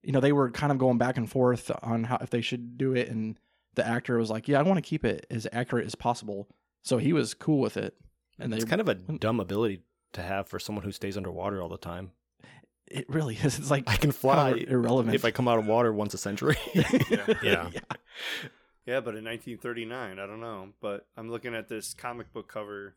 you know, they were kind of going back and forth on how, if they should do it. And the actor was like, yeah, I want to keep it as accurate as possible. So he was cool with it. And it's kind b- of a dumb ability to have for someone who stays underwater all the time. It really is. It's like I can fly if out, irrelevant. If I come out of water once a century. yeah. Yeah. yeah. Yeah, but in 1939, I don't know. But I'm looking at this comic book cover.